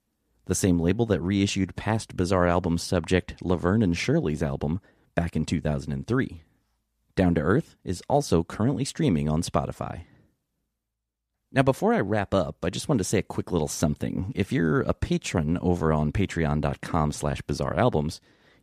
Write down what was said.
the same label that reissued Past Bizarre Albums Subject Laverne and Shirley's album back in 2003. Down to Earth is also currently streaming on Spotify. Now, before I wrap up, I just wanted to say a quick little something. If you're a patron over on Patreon.com/BizarreAlbums.